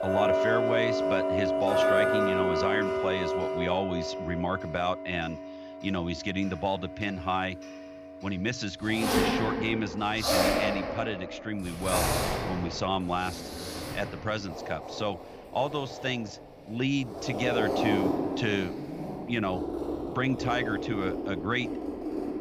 a lot of fairways, but his ball striking, you know, his iron play is what we always remark about. And, you know, he's getting the ball to pin high when he misses greens, his short game is nice and he and he putted extremely well when we saw him last at the presence cup. So all those things lead together to to, you know, bring Tiger to a, a great